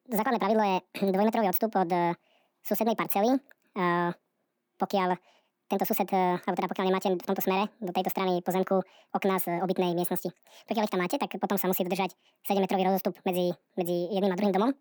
Základné pravidlo je dvojmetrový odstup od susednej parcely, pokiaľ tento sused, alebo teda pokiaľ nemáte v tomto smere do tejto strany pozemku okna z obytnej miestnosti. Pokiaľ ich tam máte, tak potom sa musí dodržať 7-metrový rozostup medzi, medzi jedným a druhým domom.